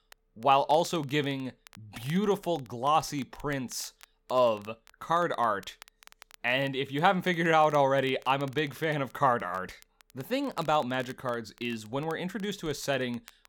while also giving beautiful glossy prints of card art. And if you haven't figured it out already, I'm a big fan of card art. The thing about Magic Cards is when we're introduced to a setting,